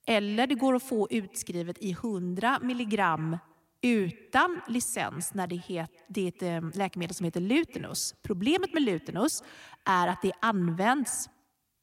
Eller det går att få utskrivet i 100 milligram utan licens när det, heter, det är ett läkemedel som heter Lutenus. Problemet med Lutenus är att det används